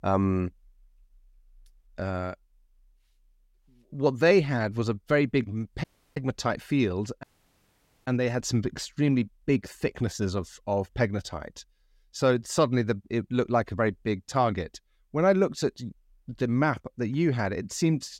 Um, uh, what they had was a very big pegmatite field and they had some extremely big thicknesses of, of pegmatite. So it suddenly the, it looked like a very big target. When I looked at the map that you had it seems